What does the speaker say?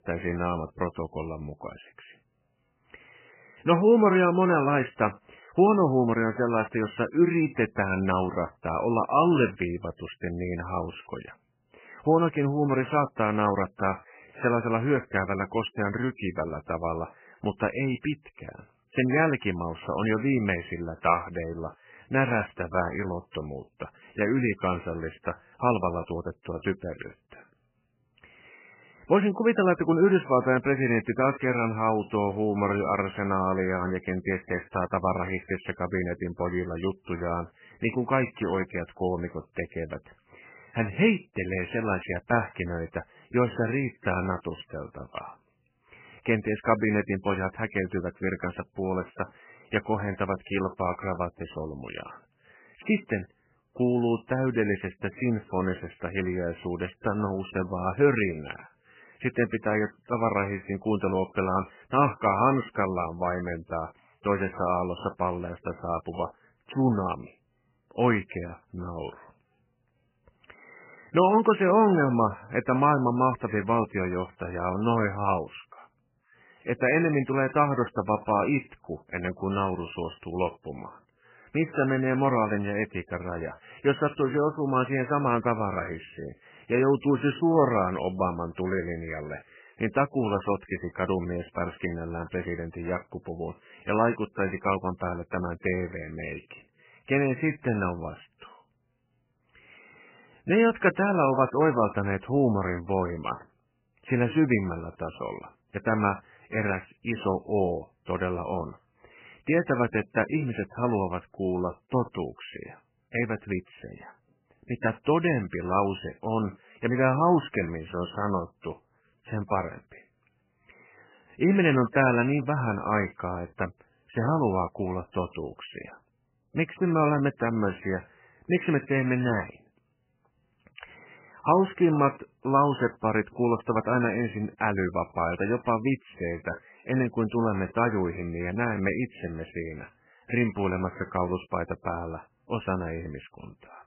naamat protokollan mukaiseksi. No huumoria on monenlaista. Huono huumori on sellaista, jossa yritetään naurattaa, olla alleviivatusti niin hauskoja. Huonokin huumori saattaa naurattaa sellaisella hyökkäävällä kostean rykivällä tavalla, mutta ei pitkään. Sen jälkimaussa on jo viimeisillä tahdeilla närästävää ilottomuutta ja ylikansallista halvalla tuotettua typerryyttä. Voisin kuvitella, että kun Yhdysvaltain presidentti taas kerran hautoo huumoriarsenaaliaan ja kenties testaa tavarahississä kabinetin pojilla juttujaan, niin kuin kaikki oikeat koomikot tekevät. Hän heittelee sellaisia pähkinöitä, joissa riittää natusteltavaa. Kenties kabinetin pojat häkeltyvät virkansa puolesta ja kohentavat kilpaa kravaattisolmujaan. Sitten kuuluu täydellisestä sinfonisesta hiljaisuudesta nousevaa hörinää sitten pitää jo tavarahissin kuunteluoppilaan nahkaa hanskallaan vaimentaa toisessa aallossa palleasta saapuva tsunami. Oikea nauru. No onko se ongelma, että maailman mahtavin valtiojohtaja on noin hauska? Että enemmän tulee tahdosta vapaa itku ennen kuin nauru suostuu loppumaan? missä menee moraalin ja etiikan raja, jos sattuisi osumaan siihen samaan tavarahissiin ja joutuisi suoraan Obaman tulilinjalle, niin takuulla sotkisi kadun presidentin jakkupuvun ja laikuttaisi kaupan päälle tämän TV-meikin. Kenen sitten ne on vastuu? Ne, jotka täällä ovat oivaltaneet huumorin voiman, sillä syvimmällä tasolla, ja tämä eräs iso O todella on, Tietävät, että ihmiset haluavat kuulla totuuksia, eivät vitsejä. Mitä todempi lause on ja mitä hauskemmin se on sanottu, sen parempi. Ihminen on täällä niin vähän aikaa, että se haluaa kuulla totuuksia. Miksi me olemme tämmöisiä? Miksi me teemme näin? Hauskimmat lauseparit kuulostavat aina ensin älyvapailta jopa vitseiltä ennen kuin tulemme tajuihimme ja näemme itsemme siinä rimpuilemassa kauluspaita päällä osana ihmiskuntaa.